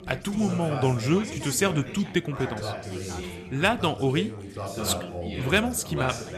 à tout moment dans le jeu, tu te sers de toutes tes compétences. Là, dans Hori, vraiment ce qui m'a